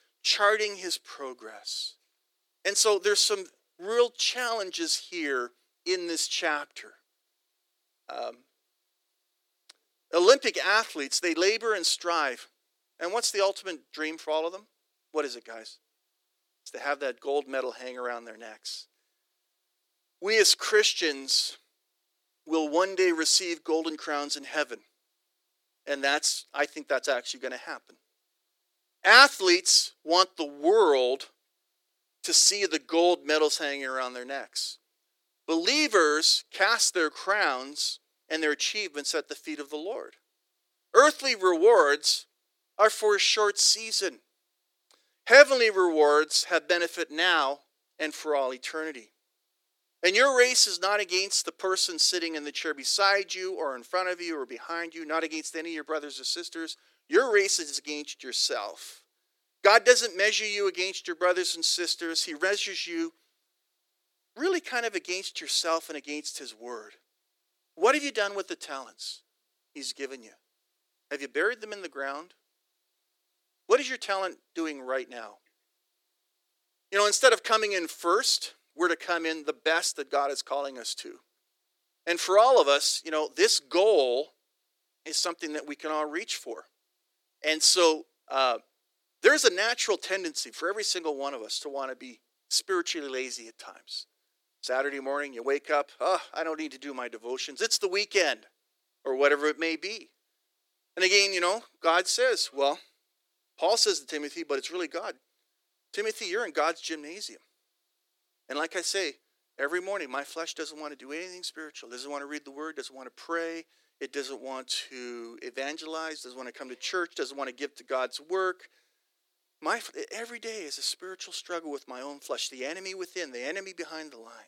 charting his progress and so there's some real challenges here in this chapter um, olympic athletes they labor and strive and what's the ultimate dream for all of them? What is it, guys? It's to have that gold medal hang around their necks. We as Christians will one day receive golden crowns in heaven. And that's, I think that's actually going to happen. Athletes want the world to see the gold medals hanging around their necks. Believers cast their crowns and their achievements at the feet of the Lord. Earthly rewards. Are for a short season. Heavenly rewards have benefit now and for all eternity. And your race is not against the person sitting in the chair beside you or in front of you or behind you, not against any of your brothers or sisters. Your race is against yourself. God doesn't measure you against your brothers and sisters, He measures you really kind of against yourself and against His word. What have you done with the talents He's given you? Have you buried them in the ground? What is your talent doing right now? You know, instead of coming in first, we're to come in the best that God is calling us to. And for all of us, you know, this goal is something that we can all reach for. And so uh, there's a natural tendency for every single one of us to want to be spiritually lazy at times. Saturday morning, you wake up, oh, I don't need to do my devotions. It's the weekend, or whatever it may be. And again, you know, God says, well, paul says to timothy but it's really god timothy you're in god's gymnasium and like i say every morning my flesh doesn't want to do anything spiritual it doesn't want to read the word doesn't want to pray it doesn't want to evangelize doesn't want to come to church doesn't want to give to god's work my every day is a spiritual struggle with my own flesh the enemy within the enemy behind the